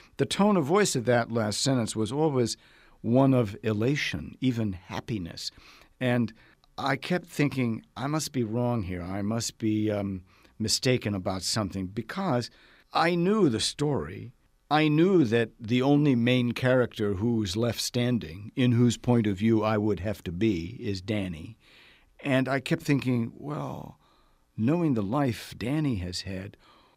the tone of voice of that last sentence was always one of elation even happiness and i kept thinking i must be wrong here i must be um, Mistaken about something because I knew the story. I knew that the only main character who's left standing, in whose point of view I would have to be, is Danny. And I kept thinking, well, knowing the life Danny has had,